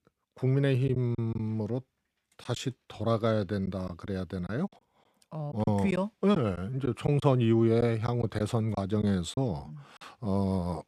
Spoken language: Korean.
국민의힘으로 다시 돌아가야 된다. 그래야 되나요? 어, 어, 복귀요? 네, 어, 예, 이제 총선 이후에 향후 대선 과정에서